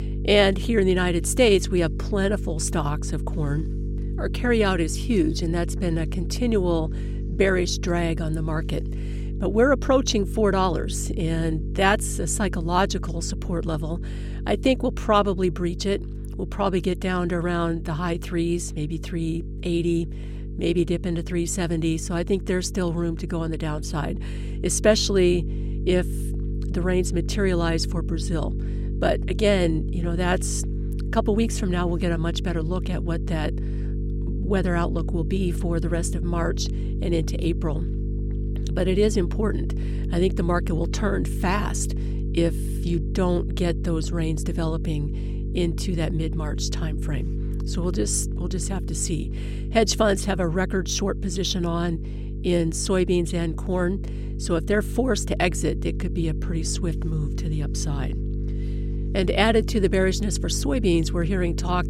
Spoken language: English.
And here in the United States, we have plentiful stocks of corn. Our carryout is huge, and that's been a continual bearish drag on the market. But we're approaching $4, and that's a psychological support level. I think we'll probably breach it. We'll probably get down to around the high threes, maybe 380, maybe dip into 370. So I think there's still room to go on the downside, especially if the rains materialize for Brazil. But again, you know, that's a couple weeks from now, we'll get a much better look at what that weather outlook will be for the rest of March and into April. But it is important. I think the market will turn fast if you don't get those rains developing into that mid-March timeframe. So we'll just we'll just have to see. Hedge funds have a record short position on in soybeans and corn. So if they're forced to exit, it could be a pretty swift move to the upside. And added to the bearishness for soybeans, we're hearing talk